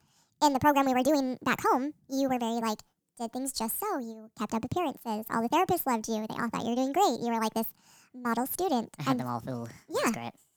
in the program we were doing back home you were very like did things just so you kept up appearances all the therapists loved you they all thought you were doing great you were like this Model student, I had and them all fooled. Yeah, That's great.